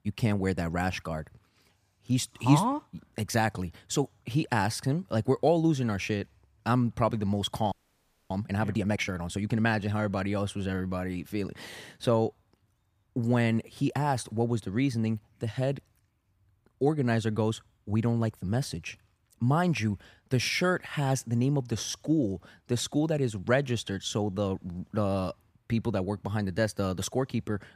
you can't wear that rash guard he's, huh? he's exactly so he asks him like we're all losing our shit i'm probably the most calm and i have yeah. a dmx shirt on so you can imagine how everybody else was everybody feeling so when he asked what was the reasoning the head organizer goes we don't like the message mind you the shirt has the name of the school the school that is registered so the uh, people that work behind the desk the, the scorekeeper